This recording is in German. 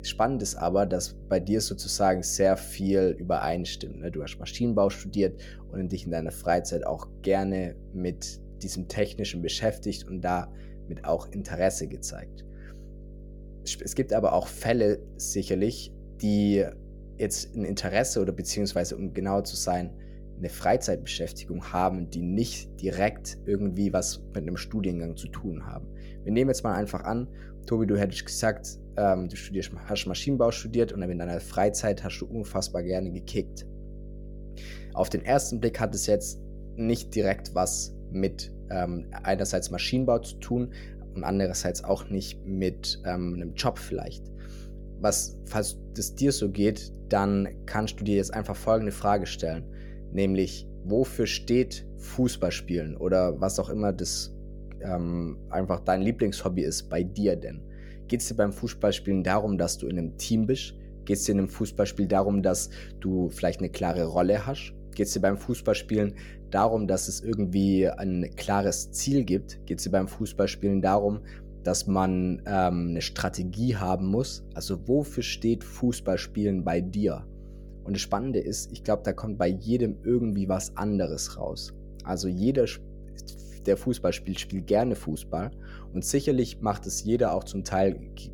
Spannend ist aber, dass bei dir sozusagen sehr viel übereinstimmt. Ne? Du hast Maschinenbau studiert und in dich in deiner Freizeit auch gerne mit diesem Technischen beschäftigt und da mit auch Interesse gezeigt. Es gibt aber auch Fälle sicherlich, die jetzt ein Interesse oder beziehungsweise, um genau zu sein, eine Freizeitbeschäftigung haben, die nicht direkt irgendwie was mit einem Studiengang zu tun haben. Wir nehmen jetzt mal einfach an, Tobi, du hättest gesagt, ähm, du studierst, hast Maschinenbau studiert und in deiner Freizeit hast du unfassbar gerne gekickt. Auf den ersten Blick hat es jetzt nicht direkt was mit ähm, einerseits Maschinenbau zu tun und andererseits auch nicht mit ähm, einem Job vielleicht. Was, falls es dir so geht, dann kannst du dir jetzt einfach folgende Frage stellen, nämlich wofür steht Fußballspielen oder was auch immer das einfach dein Lieblingshobby ist bei dir denn? Geht es dir beim Fußballspielen darum, dass du in einem Team bist? Geht es dir in einem Fußballspiel darum, dass du vielleicht eine klare Rolle hast? Geht es dir beim Fußballspielen darum, dass es irgendwie ein klares Ziel gibt? Geht es dir beim Fußballspielen darum, dass man ähm, eine Strategie haben muss? Also wofür steht Fußballspielen bei dir? Und das Spannende ist, ich glaube, da kommt bei jedem irgendwie was anderes raus. Also jeder Sp- der Fußball spielt, spielt gerne Fußball. Und sicherlich macht es jeder auch zum Teil,